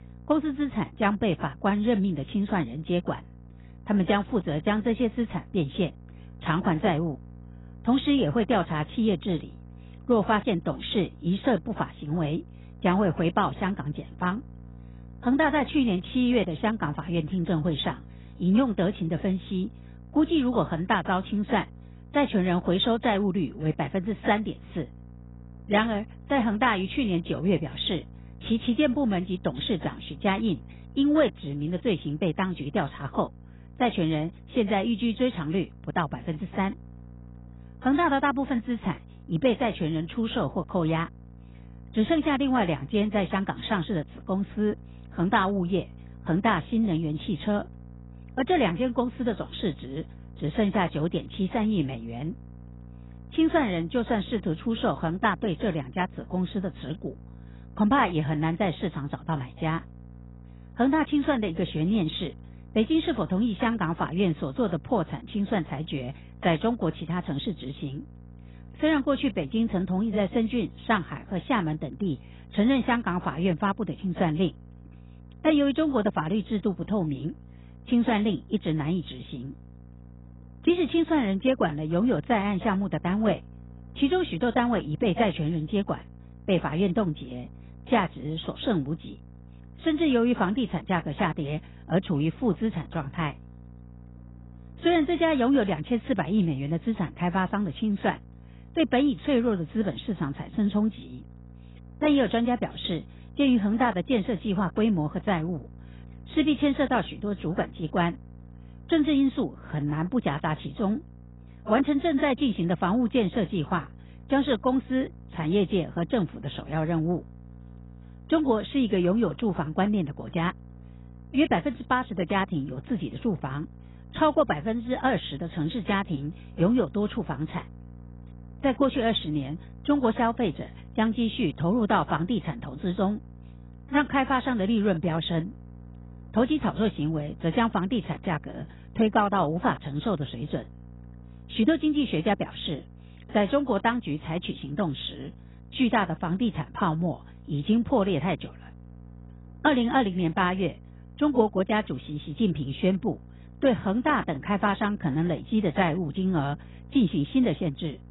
公司资产将被法官任命的清算人接管，他们将负责将这些资产变现，偿还债务，同时也会调查企业治理。若发现董事遗涉不法行为，将会回报香港检方。恒大在去年七月的香港法院听证会上引用德勤的分析，估计如果恒大遭清算，债权人回收债务率为百分之三点四。然而，在恒大于去年九月表示。其旗舰部门及董事长许家印因为指明的罪行被当局调查后，债权人现在预计追偿率不到百分之三。恒大的大部分资产已被债权人出售或扣押，只剩下另外两间在香港上市的子公司——恒大物业、恒大新能源汽车。而这两间公司的总市值只剩下九点七三亿美元。清算人就算试图出售恒大对这两家子公司的持股。恐怕也很难在市场找到买家。恒大清算的一个悬念是，北京是否同意香港法院所做的破产清算裁决在中国其他城市执行？虽然过去北京曾同意在深圳、上海和厦门等地承认香港法院发布的清算令，但由于中国的法律制度不透明，清算令一直难以执行。即使清算人接管了拥有在案项目的单位，其中许多单位已被债权人接管，被法院冻结。价值所剩无几，甚至由于房地产价格下跌而处于负资产状态。虽然这家拥有两千四百亿美元的资产开发商的清算对本已脆弱的资本市场产生冲击，但也有专家表示，鉴于恒大的建设计划规模和债务，势必牵涉到许多主管机关，政治因素很难不夹杂其中。完成正在进行的房屋建设计划，将是公司、产业界和政府的首要任务。中国是一个拥有住房观念的国家，约百分之八十的家庭有自己的住房，超过百分之二十的城市家庭拥有多处房产。在过去二十年，中国消费者将积蓄投入到房地产投资中，让开发商的利润飙升。投机炒作行为则将房地产价格推高到无法承受的水准。许多经济学家表示，在中国当局采取行动时，巨大的房地产泡沫已经破裂太久了。二零二零年八月，中国国家主席习近平宣布，对恒大等开发商可能累积的债务金额进行新的限制